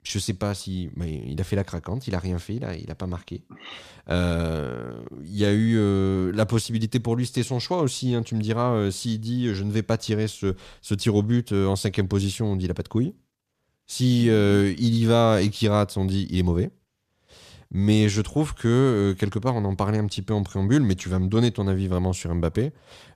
je ne sais pas si bah, il a fait la craquante, il a rien fait, là. il n'a pas marqué. Euh, il y a eu euh, la possibilité pour lui, c'était son choix aussi. Hein. Tu me diras, euh, s'il dit je ne vais pas tirer ce, ce tir au but en cinquième position, on dit il n'a pas de couille. Si euh, il y va et qu'il rate, on dit il est mauvais. Mais je trouve que, quelque part, on en parlait un petit peu en préambule, mais tu vas me donner ton avis vraiment sur Mbappé. Euh,